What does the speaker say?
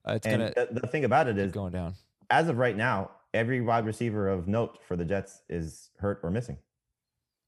it's and gonna th- the thing about it, it is going down. As of right now, every wide receiver of note for the Jets is hurt or missing.